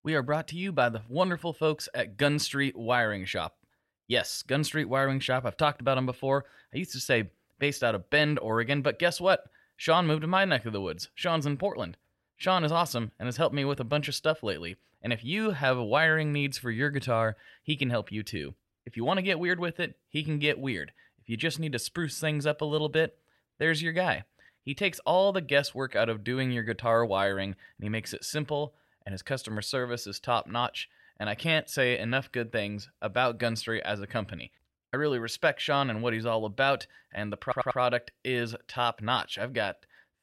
We are brought to you by the wonderful folks at Gun Street Wiring Shop. Yes, Gun Street Wiring Shop, I've talked about them before. I used to say based out of Bend, Oregon, but guess what? Sean moved to my neck of the woods. Sean's in Portland. Sean is awesome and has helped me with a bunch of stuff lately. And if you have wiring needs for your guitar, he can help you too. If you want to get weird with it, he can get weird. If you just need to spruce things up a little bit, there's your guy. He takes all the guesswork out of doing your guitar wiring, and he makes it simple. And his customer service is top notch. And I can't say enough good things about Gun Street as a company. I really respect Sean and what he's all about, and the product is top notch. I've got